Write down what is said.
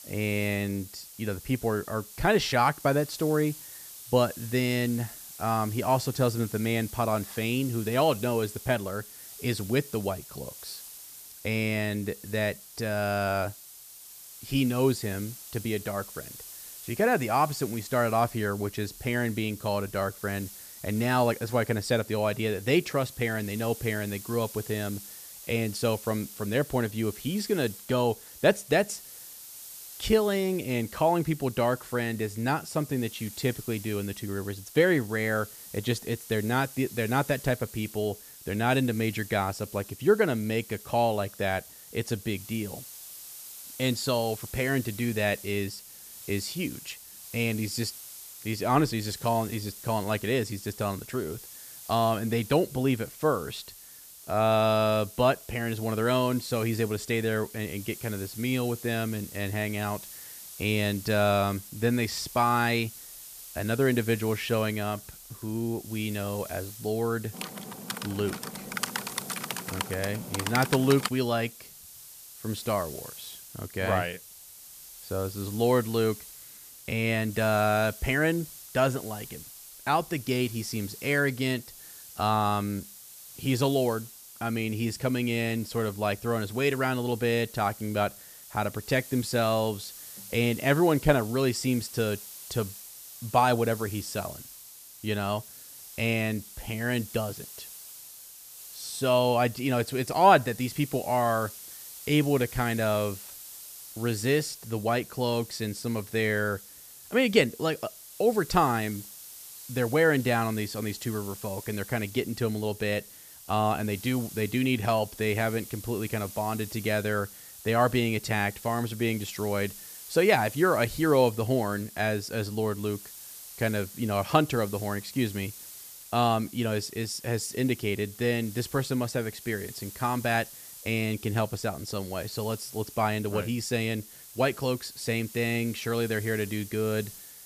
And, you know, the people are are kind of shocked by that story, but then um, he also tells them that the man put on fane who they all know as the peddler is with the white cloaks and that uh, he knows him to be a dark friend so you kind of have the opposite when we started off here which is perrin being called a dark friend and now like that's why i kind of set up the whole idea that they trust perrin they know perrin they grew up with him and so from from their point of view if he's going to go that's that's Killing and calling people dark friend is not something that you typically do in the two rivers. It's very rare. it just it's they're not the, they're not that type of people. They're not into major gossip. Like if you're gonna make a call like that, it's a big deal. And so for parent to do that is is huge. And he's just he's honestly he's just calling he's just calling it like it is. he's just telling the truth. Uh, and they don't believe it first uh but Perrin is one of their own so he's able to stay there and, and get kind of this meal with them and, and hang out and um then they spy another individual showing up who we know as Lord Luke okay he's not the Luke we like from Star Wars okay right so this is Lord Luke and uh Perrin doesn't like him out the gate he seems arrogant um he's a Lord. I mean, he's coming in, sort of like throwing his weight around a little bit, talking about how to protect themselves, and everyone kind of really seems to to buy whatever he's selling, you know. And parent doesn't. So I, you know, it's it's odd that these people are able to kind of resist the white cloaks and some of their. I mean, again, like uh, over time, they're wearing down on these on these two river folk, and they're kind of getting to them a little bit. Uh, and they do they do need help they haven't completely kind of bonded together. they are being attacked, farms are being destroyed, so yeah, if you're a hero of the horn as as Lord Luke kind of you know a hunter of the horn excuse me um you know is is has indicated, then this person must have experience in combat and can help us out in some way so let's let's buy into right. what he's saying white cloaks same thing, surely they're here to do good.